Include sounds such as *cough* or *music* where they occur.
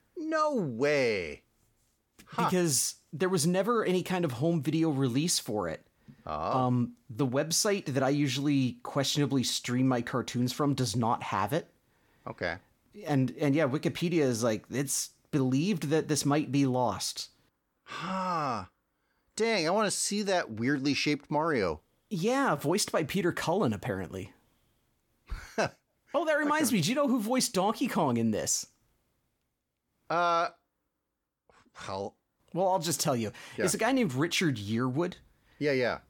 No way. Huh. Because there was never any kind of home video release for it. Oh. Um the website that I usually questionably stream my cartoons from does not have it. Okay. And and yeah Wikipedia is like it's believed that this might be lost. Ha. Huh. Dang, I want to see that weirdly shaped Mario. Yeah, voiced by Peter Cullen apparently. *laughs* oh that reminds okay. me do you know who voiced donkey kong in this uh I'll, well i'll just tell you yeah. it's a guy named richard yearwood yeah yeah